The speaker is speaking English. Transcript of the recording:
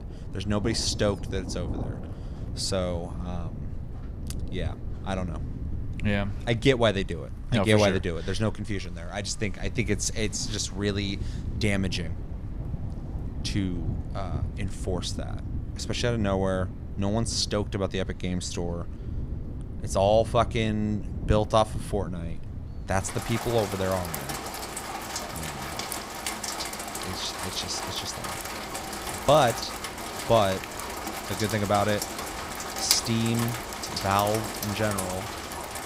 there's nobody stoked that it's over there. So,. Um, yeah, I don't know. Yeah, I get why they do it. I no, get why sure. they do it. There's no confusion there. I just think I think it's it's just really damaging to uh, enforce that, especially out of nowhere. No one's stoked about the Epic Games Store. It's all fucking built off of Fortnite. That's the people over there on that. Um, it's it's just it's just lame. But but the good thing about it, Steam. Valve, in general,